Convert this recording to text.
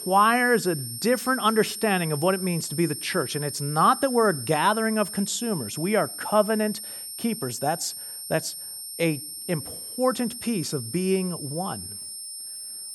a different understanding of what it means to be the church. And it's not that we're a gathering of consumers, we are covenant keepers. That's an that's important piece of being one.